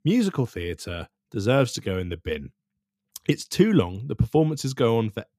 Musical theatre deserves to go in the bin. It's too long, the performances go on for